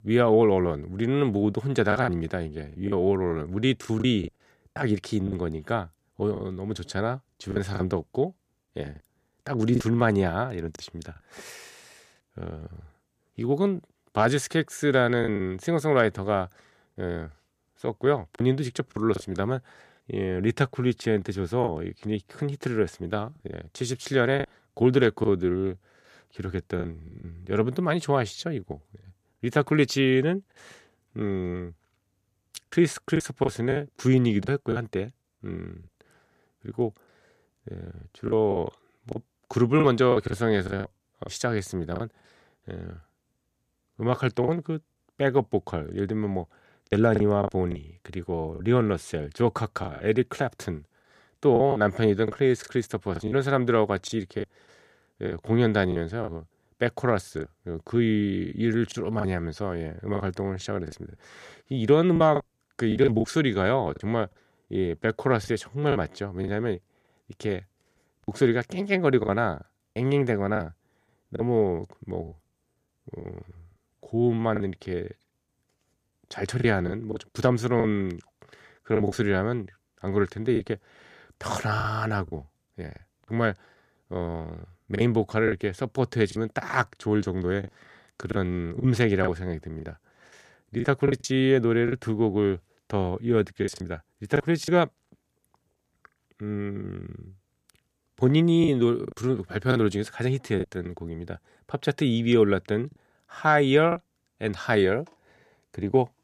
We Are All Alone. 우리는 모두 혼자다가 아닙니다. 이게 We Are All Alone. 우리 둘이 딱 이렇게 있는 거니까 어, 너무 좋잖아. 주변에 사람도 없고, 예, 딱 우리 둘만이야 이런 뜻입니다. 어, 이 곡은 바지스케스라는 싱어송 라이터가 예, 썼고요. 본인도 직접 부르렀습니다만 예, 리타 쿨리치한테 줘서 굉장히 큰히트를했습니다 예, 77년에 골드 레코드를 기록했던 음, 여러분도 많이 좋아하시죠, 이거. 예. 리타 쿨리치는 음. 크리스 크리스토퍼슨의 부인이기도 했고요, 한때. 음. 그리고 예, 주로 뭐 그룹을 먼저 결성해서 시작했습니다만 예. 음악 활동은 그 백업 보컬. 예를 들면 뭐 델라니와 보니 그리고 리언 러셀 조카카, 에디 클랩튼또 남편이던 크레이스 크리스토퍼슨 이런 사람들하고 같이 이렇게 공연 다니면서 그 백코러스 그 일을 주로 많이 하면서 음악 활동을 시작을 했습니다. 이런 음악, 이런 목소리가요. 정말 백코러스에 정말 맞죠. 왜냐하면 이렇게 목소리가 깽깽거리거나 앵앵대거나 너무 뭐 고음만 이렇게 잘 처리하는 뭐좀 부담스러운 그런 목소리라면 안 그럴 텐데 이렇게 편안하고 예. 정말 어 메인 보컬을 이렇게 서포트해 주면 딱 좋을 정도의 그런 음색이라고 생각이 듭니다. 리타 콜리치의 노래를 두 곡을 더 이어 듣겠습니다. 리타 콜리치가 음, 본인이 노, 부른, 발표한 노래 중에서 가장 히트했던 곡입니다. 팝 차트 2위에 올랐던 Higher and Higher 그리고